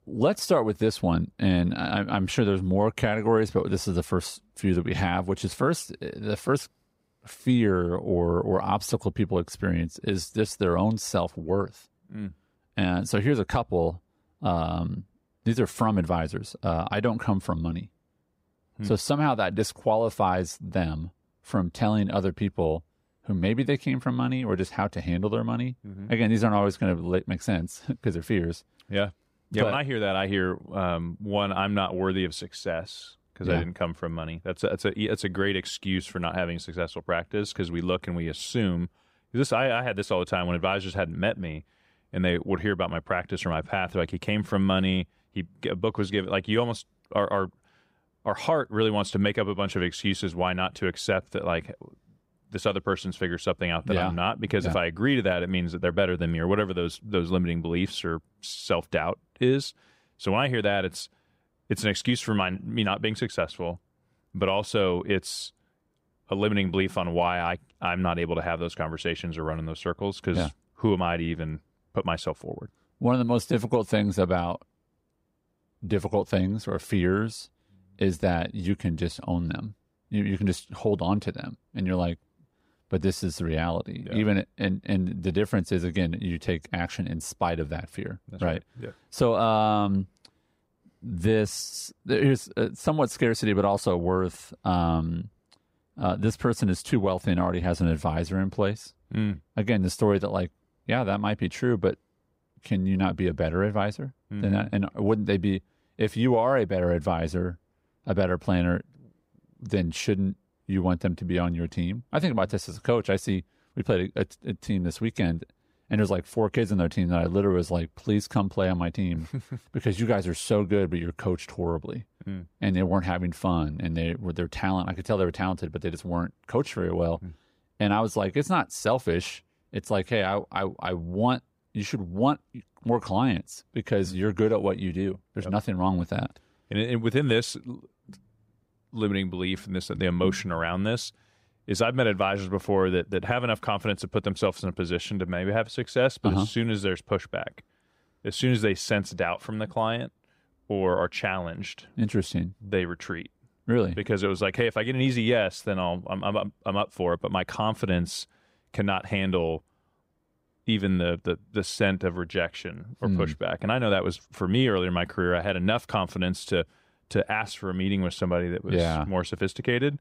Let's start with this one. And I, I'm sure there's more categories, but this is the first few that we have, which is first, the first Fear or, or obstacle people experience is just their own self worth. Mm. And so here's a couple. Um, these are from advisors. Uh, I don't come from money. Hmm. So somehow that disqualifies them from telling other people who maybe they came from money or just how to handle their money. Mm-hmm. Again, these aren't always going to make sense because they're fears. Yeah. Yeah. So when I hear that, I hear um, one, I'm not worthy of success because yeah. i didn't come from money that's a, that's a that's a great excuse for not having successful practice because we look and we assume this I, I had this all the time when advisors hadn't met me and they would hear about my practice or my path like he came from money he a book was given like you almost our our our heart really wants to make up a bunch of excuses why not to accept that like this other person's figure something out that yeah. i'm not because yeah. if i agree to that it means that they're better than me or whatever those those limiting beliefs or self doubt is so when i hear that it's it's an excuse for my, me not being successful but also it's a limiting belief on why I, i'm not able to have those conversations or run in those circles because yeah. who am i to even put myself forward one of the most difficult things about difficult things or fears is that you can just own them you, you can just hold on to them and you're like but this is the reality yeah. even and and the difference is again you take action in spite of that fear That's right, right. Yeah. so um this is somewhat scarcity, but also worth. um uh This person is too wealthy and already has an advisor in place. Mm. Again, the story that, like, yeah, that might be true, but can you not be a better advisor? Mm-hmm. than that? And wouldn't they be, if you are a better advisor, a better planner, then shouldn't you want them to be on your team? I think about this as a coach. I see we played a, a, a team this weekend and there's like four kids in their team that i literally was like please come play on my team because you guys are so good but you're coached horribly mm-hmm. and they weren't having fun and they were their talent i could tell they were talented but they just weren't coached very well mm-hmm. and i was like it's not selfish it's like hey I, I, I want you should want more clients because you're good at what you do there's yep. nothing wrong with that and, and within this limiting belief and this the emotion around this is i've met advisors before that, that have enough confidence to put themselves in a position to maybe have success but uh-huh. as soon as there's pushback as soon as they sense doubt from the client or are challenged interesting they retreat really because it was like hey if i get an easy yes then I'll, I'm, I'm, I'm up for it but my confidence cannot handle even the, the, the scent of rejection or mm. pushback and i know that was for me earlier in my career i had enough confidence to, to ask for a meeting with somebody that was yeah. more sophisticated